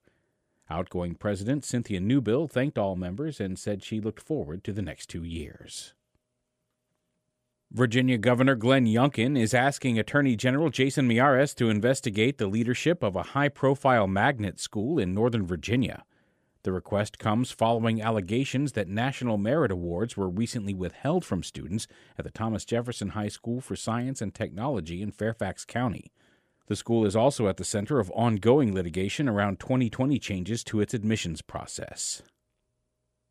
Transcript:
Outgoing president Cynthia Newbill thanked all members and said she looked forward to the next two years. Virginia Governor Glenn Youngkin is asking Attorney General Jason Miares to investigate the leadership of a high profile magnet school in Northern Virginia. The request comes following allegations that National Merit Awards were recently withheld from students at the Thomas Jefferson High School for Science and Technology in Fairfax County. The school is also at the center of ongoing litigation around 2020 changes to its admissions process.